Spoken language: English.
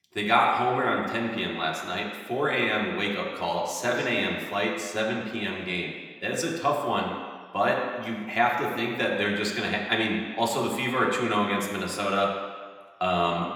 they got home around 10 p.m last night 4 a.m wake up call 7 a.m flight 7 p.m game that is a tough one but you have to think that they're just going to. Ha- I mean, also, the Fever are 2 0 against Minnesota. Um,